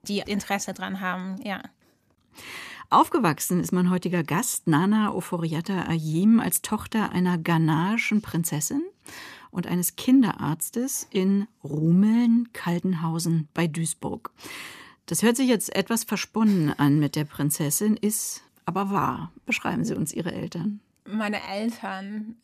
die Interesse daran haben. Ja. Aufgewachsen ist mein heutiger Gast Nana Oforiata Ayim als Tochter einer ghanaischen Prinzessin. Und eines Kinderarztes in Rumeln, Kaltenhausen bei Duisburg. Das hört sich jetzt etwas versponnen an mit der Prinzessin, ist aber wahr. Beschreiben Sie uns Ihre Eltern. Meine Eltern,